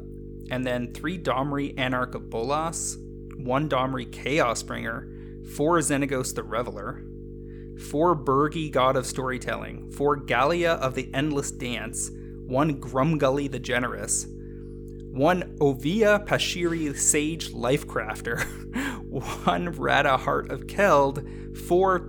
and then three Domri Anarch of Bolas, one Domri Chaosbringer, four Xenagos the Reveler, four Bergi God of Storytelling, four Gallia of the Endless Dance, one Grumgully the Generous one ovia pashiri sage lifecrafter one rata heart of keld four